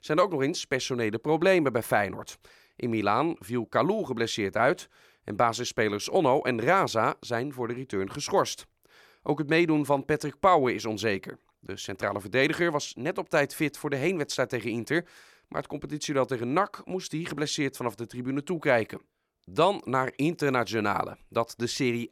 zijn er ook nog eens personele problemen bij Feyenoord. In Milaan viel Kaloul geblesseerd uit en basisspelers Onno en Raza zijn voor de return geschorst. Ook het meedoen van Patrick Pauwe is onzeker. De centrale verdediger was net op tijd fit voor de heenwedstrijd tegen Inter, maar het competitiedel tegen NAC moest hij geblesseerd vanaf de tribune toekijken. Dan naar Internationale, dat de Serie